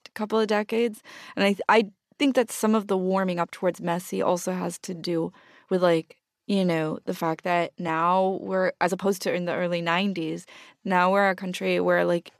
couple of decades, and I th- I think that some of the warming up towards Messi also has to do with like you know the fact that now we're as opposed to in the early nineties now we're a country where like